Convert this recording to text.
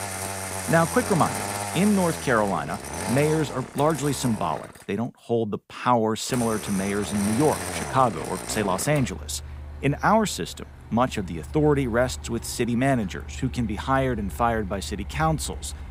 Now, quick reminder: in North Carolina. Mayors are largely symbolic. They don't hold the power similar to mayors in New York, Chicago, or say Los Angeles. In our system, much of the authority rests with city managers who can be hired and fired by city councils.